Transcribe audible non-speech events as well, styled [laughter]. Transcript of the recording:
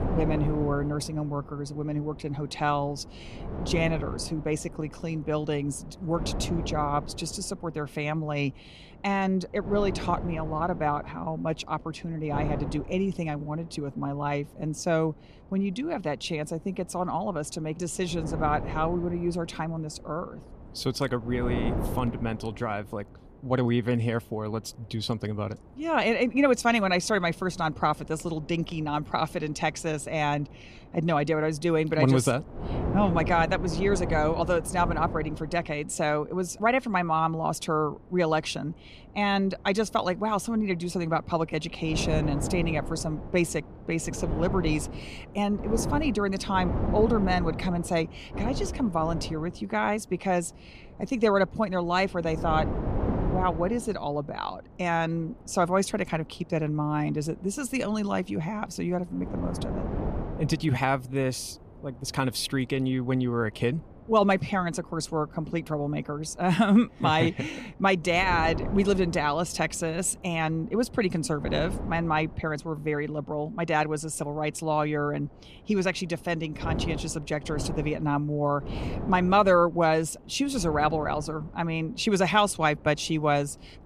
women who were nursing home workers, women who worked in hotels, janitors who basically cleaned buildings, worked two jobs just to support their family. And it really taught me a lot about how much opportunity I had to do anything I wanted to with my life. And so, when you do have that chance, I think it's on all of us to make decisions about how we want to use our time on this earth. So it's like a really fundamental drive like what are we even here for? Let's do something about it. Yeah, and, and you know it's funny when I started my first nonprofit, this little dinky nonprofit in Texas, and I had no idea what I was doing. But when I just, was that? Oh my god, that was years ago. Although it's now been operating for decades, so it was right after my mom lost her reelection. and I just felt like wow, someone needed to do something about public education and standing up for some basic basic civil liberties. And it was funny during the time older men would come and say, "Can I just come volunteer with you guys?" Because I think they were at a point in their life where they thought. Wow, what is it all about? And so I've always tried to kind of keep that in mind is that this is the only life you have. So you got to make the most of it. And did you have this, like this kind of streak in you when you were a kid? Well, my parents, of course, were complete troublemakers. Um, my, [laughs] my dad, we lived in Dallas, Texas, and it was pretty conservative. And my parents were very liberal. My dad was a civil rights lawyer, and he was actually defending conscientious objectors to the Vietnam War. My mother was, she was just a rabble rouser. I mean, she was a housewife, but she was